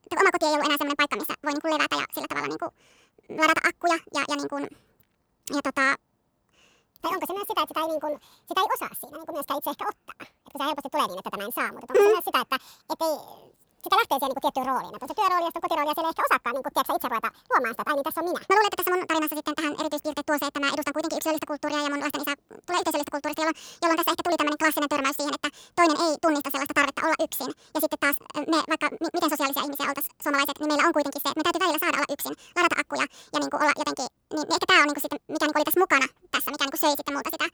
Oma koti ei ollut enää semmoinen paikka, missä voi niin kuin levätä ja sillä tavalla niin kuin ladata akkuja. Ja, ja niin kuin, ja tota... Tai onko se myös sitä, että sitä ei, niin kuin, sitä ei osaa siinä niin kuin myöskään itse ehkä ottaa? Että se helposti tulee niin, että tämä en saa, mutta onko mm-hmm. se myös sitä, että, että ei. Sitä lähtee siihen niin kuin tiettyyn rooliin, että on se työrooli ja sitten on kotirooli ja siellä ei ehkä osaakaan niin itse ruveta luomaan sitä, että ai niin tässä on minä. Mä luulen, että tässä mun tarinassa sitten tähän erityispiirteet tuo se, että mä edustan kuitenkin yksilöllistä kulttuuria ja mun lasten isä Tulee yhteisöllistä kulttuurista, jolloin, jolloin tässä ehkä tuli tämmöinen klassinen törmäys siihen, että toinen ei tunnista sellaista tarvetta olla yksin. Ja sitten taas me, vaikka mi- miten sosiaalisia ihmisiä oltaisiin suomalaiset, niin meillä on kuitenkin se, että me täytyy välillä saada olla yksin. Ladata akkuja ja niin kuin olla jotenkin, niin, niin ehkä tämä on niin kuin sitten mikä niin kuin oli tässä mukana tässä, mikä niin kuin söi sitten multa sitä,